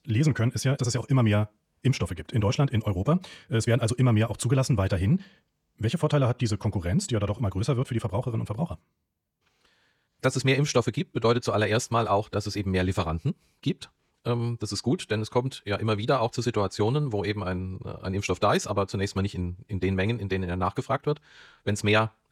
können, ist ja, dass es ja auch immer mehr Impfstoffe gibt. In Deutschland, in Europa. Es werden also immer mehr auch zugelassen weiterhin. Welche Vorteile hat diese Konkurrenz, die ja da doch immer größer wird für die Verbraucherinnen und Verbraucher? Dass es mehr Impfstoffe gibt, bedeutet zuallererst mal auch, dass es eben mehr Lieferanten gibt. Das ist gut, denn es kommt ja immer wieder auch zu Situationen, wo eben ein, ein Impfstoff da ist, aber zunächst mal nicht in, in den Mengen, in denen er nachgefragt wird. Wenn es mehr